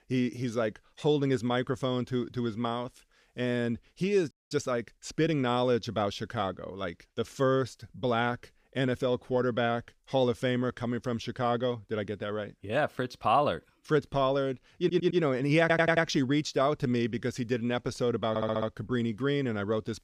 He he's like holding his microphone to, to his mouth. And he is just like spitting knowledge about Chicago, like the first black NFL quarterback, Hall of Famer coming from Chicago. Did I get that right? Yeah, Fritz Pollard. Fritz Pollard. You know, and he actually reached out to me because he did an episode about Cabrini Green, and I wrote this